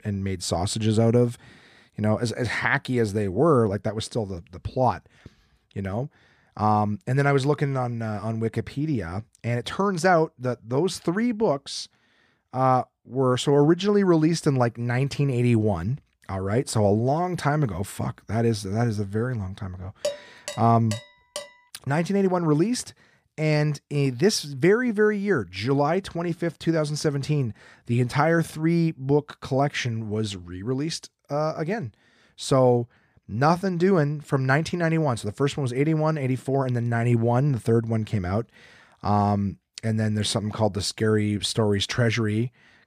and made sausages out of you know as, as hacky as they were like that was still the, the plot you know um, and then i was looking on, uh, on wikipedia and it turns out that those three books uh, were so originally released in like 1981 all right so a long time ago fuck that is that is a very long time ago um, 1981 released and in this very, very year, July 25th, 2017, the entire three book collection was re released uh, again. So, nothing doing from 1991. So, the first one was 81, 84, and then 91. The third one came out. Um, and then there's something called the Scary Stories Treasury